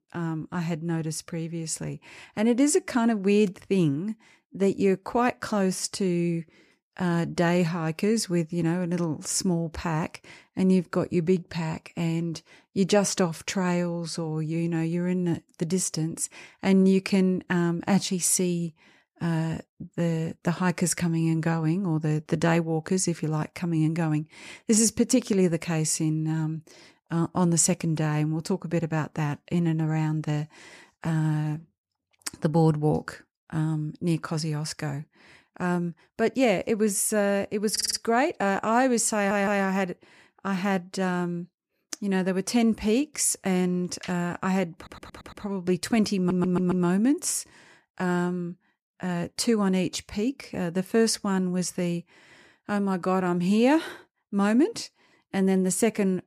um, I had noticed previously. And it is a kind of weird thing that you're quite close to, uh, day hikers with, you know, a little small pack and you've got your big pack and you're just off trails or, you know, you're in the, the distance and you can, um, actually see, uh, the, the hikers coming and going or the, the day walkers, if you like, coming and going. This is particularly the case in, um, uh, on the second day. And we'll talk a bit about that in and around the, uh, the boardwalk, um, near Kosciuszko. Um, but yeah it was uh, it was great uh, i would say i had i had um, you know there were 10 peaks and uh, i had probably 20 moments um, uh, two on each peak uh, the first one was the oh my god i'm here moment and then the second